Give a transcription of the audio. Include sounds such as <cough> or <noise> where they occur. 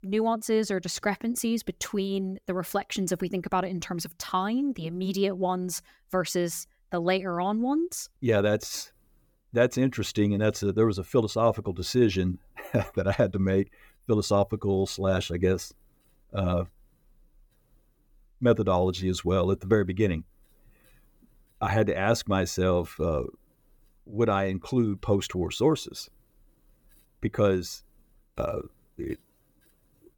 nuances or discrepancies between the reflections if we think about it in terms of time, the immediate ones versus the later on ones? Yeah, that's that's interesting and that's a, there was a philosophical decision <laughs> that i had to make philosophical slash i guess uh, methodology as well at the very beginning i had to ask myself uh, would i include post-war sources because uh,